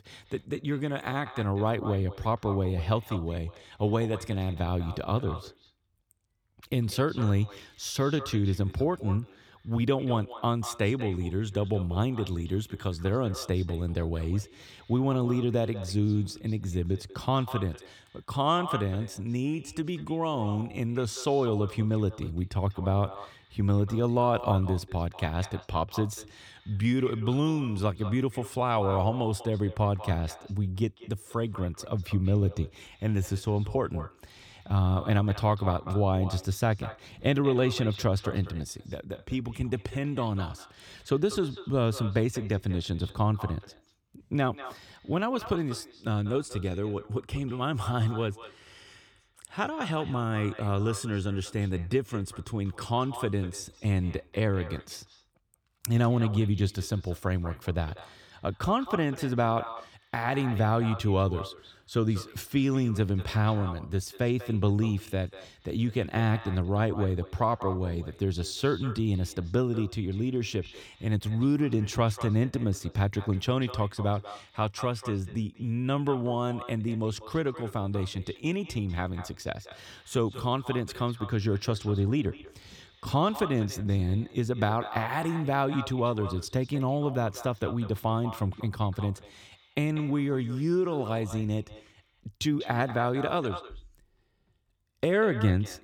that, that you're going to act in a right way, a proper way, a healthy way, a way that's going to add value to others. And certainly, certitude is important we don 't want unstable leaders double minded leaders because they 're unstable in their ways. We want a leader that exudes and exhibits confidence, but confidence needs to be grown in the soil of humility. We talk about humility a lot on this podcast. It pops its be- it blooms like a beautiful flower almost every podcast. We get the fragrance of humility, and this is so important. Uh, and I'm going to talk about why in just a second. And a relation of trust or intimacy that, that people can depend on us. So, this is uh, some basic definitions of confidence. Now, when I was putting these uh, notes together, what, what came to my mind was how do I help my uh, listeners understand the difference between confidence and arrogance? And I want to give you just a simple framework for that. Uh, confidence is about adding value to others. So, these feelings of empowerment, this faith and belief that, that you can act in the right way, the proper way, that there's a certainty and a stability to your leadership. And it's rooted in trust and intimacy. Patrick Lincioni talks about how trust is the number one and the most critical foundation to any team having success. So, confidence comes because you're a trustworthy leader. Confidence then is about adding value to others, it's taking all of that stuff that we define from in confidence and we are utilizing it to add value to others. arrogance